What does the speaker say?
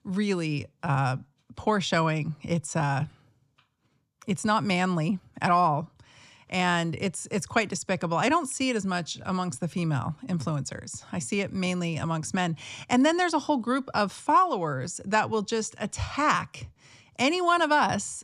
really uh, poor showing it's uh it's not manly at all and it's it's quite despicable i don't see it as much amongst the female influencers i see it mainly amongst men and then there's a whole group of followers that will just attack any one of us